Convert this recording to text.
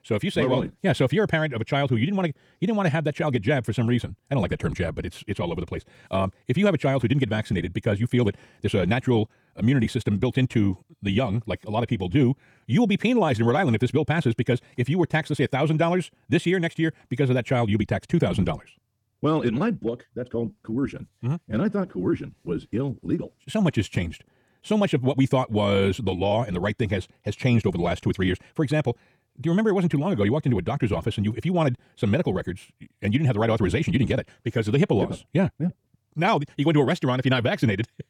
so if you say well, well, really. yeah so if you're a parent of a child who you didn't want to you didn't want to have that child get jabbed for some reason I don't like that term jab, but it's it's all over the place. Um, if you have a child who didn't get vaccinated because you feel that there's a natural immunity system built into the young, like a lot of people do, you will be penalized in Rhode Island if this bill passes. Because if you were taxed, let's say thousand dollars this year, next year, because of that child, you'll be taxed two thousand dollars. Well, in my book, that's called coercion. And I thought coercion was illegal. So much has changed. So much of what we thought was the law and the right thing has has changed over the last two or three years. For example, do you remember it wasn't too long ago you walked into a doctor's office and you if you wanted some medical records and you didn't have the right authorization you didn't get it because of the HIPAA laws. Yeah, yeah. Now you go into a restaurant if you're not vaccinated.